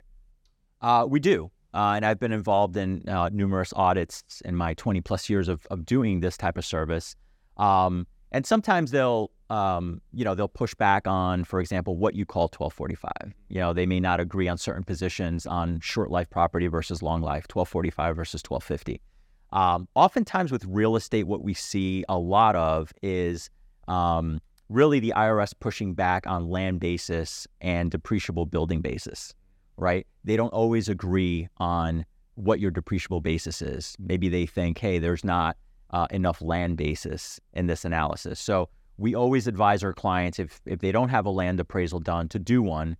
Uh, We do. Uh, and I've been involved in uh, numerous audits in my 20 plus years of, of doing this type of service. Um, and sometimes they'll um, you know they'll push back on, for example, what you call 1245. You know they may not agree on certain positions on short life property versus long life, 1245 versus 1250. Um, oftentimes with real estate, what we see a lot of is um, really the IRS pushing back on land basis and depreciable building basis right? They don't always agree on what your depreciable basis is. Maybe they think, hey, there's not uh, enough land basis in this analysis. So we always advise our clients, if if they don't have a land appraisal done, to do one,